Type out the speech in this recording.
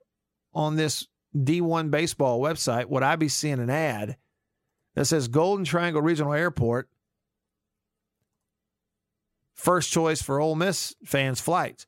on this D1 baseball website would I be seeing an ad? That says Golden Triangle Regional Airport, first choice for Ole Miss fans' flights.